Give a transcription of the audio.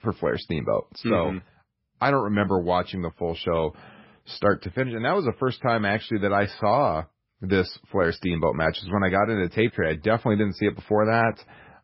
for Flair Steamboat, so mm-hmm. I don't remember watching the full show, start to finish. And that was the first time actually that I saw this flare steamboat match is when i got into the tape trade i definitely didn't see it before that